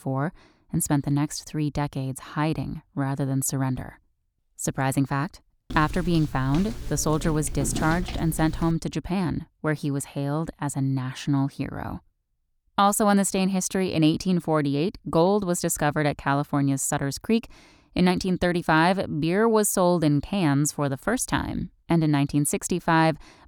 and spent the next three decades hiding rather than surrender. Surprising fact? After being found, the soldier was discharged and sent home to Japan, where he was hailed as a national hero. Also, on the day in history in 1848, gold was discovered at California's Sutter's Creek. In 1935, beer was sold in cans for the first time, and in